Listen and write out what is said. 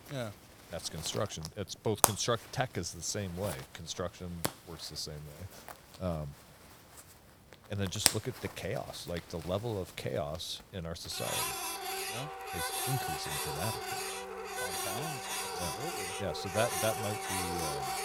Yeah, that's construction. It's both construct tech is the same way. Construction works the same way. Um, and then just look at the chaos, like the level of chaos in our society, yeah, is increasing dramatically. Compounds absolutely. Yeah. yeah so that that might be. Um,